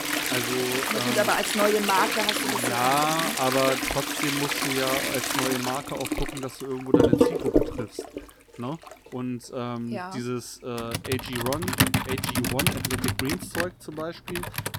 Also, ja gut, ähm, aber als neue Marke hast du das ja. Ja, ne? aber trotzdem musst du ja als neue Marke auch gucken, dass du irgendwo deine Zielgruppe triffst. Ne? Und ähm, ja. dieses äh, AG Ron, AG One, Athletic Greens Zeug zum Beispiel,